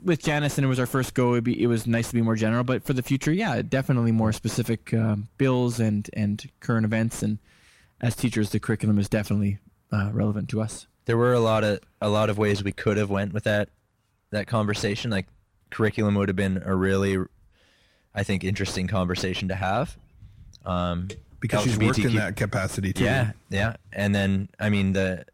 with Janice and it was our first go, it be, it was nice to be more general, but for the future, yeah, definitely more specific um, bills and, and current events. And as teachers, the curriculum is definitely uh, relevant to us. There were a lot of, a lot of ways we could have went with that, that conversation, like curriculum would have been a really, I think interesting conversation to have. Um, because LGBTQ. she's worked in that capacity too. Yeah, yeah. And then I mean, the